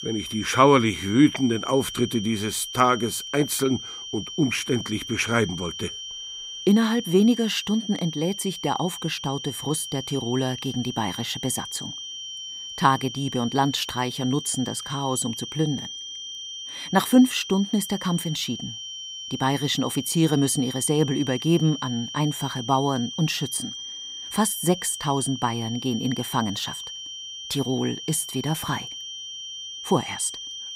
wenn ich die schauerlich wütenden Auftritte dieses Tages einzeln und umständlich beschreiben wollte. Innerhalb weniger Stunden entlädt sich der aufgestaute Frust der Tiroler gegen die bayerische Besatzung. Tagediebe und Landstreicher nutzen das Chaos, um zu plündern. Nach fünf Stunden ist der Kampf entschieden. Die bayerischen Offiziere müssen ihre Säbel übergeben an einfache Bauern und schützen. Fast 6000 Bayern gehen in Gefangenschaft. Tirol ist wieder frei. Vorerst.